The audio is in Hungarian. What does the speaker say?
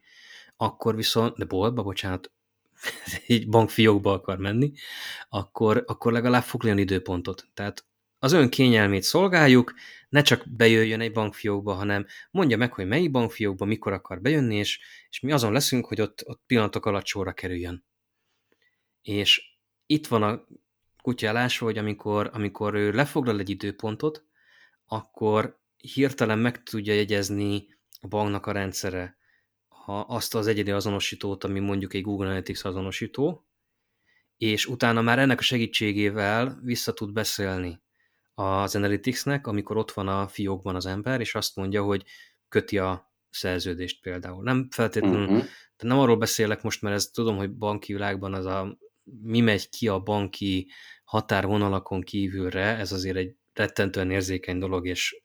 akkor viszont, de boltba, bocsánat, egy bankfiókba akar menni, akkor akkor legalább foglaljon időpontot. Tehát az ön kényelmét szolgáljuk, ne csak bejöjjön egy bankfiókba, hanem mondja meg, hogy melyik bankfiókba, mikor akar bejönni, és, és mi azon leszünk, hogy ott, ott pillanatok alatt sorra kerüljön. És itt van a kutyálás, hogy amikor, amikor ő lefoglal egy időpontot, akkor hirtelen meg tudja jegyezni a banknak a rendszere, ha azt az egyedi azonosítót, ami mondjuk egy Google Analytics azonosító, és utána már ennek a segítségével vissza tud beszélni az analytics amikor ott van a fiókban az ember, és azt mondja, hogy köti a szerződést például. Nem feltétlenül, uh-huh. nem arról beszélek most, mert ez, tudom, hogy banki világban az a az mi megy ki a banki határvonalakon kívülre, ez azért egy, rettentően érzékeny dolog, és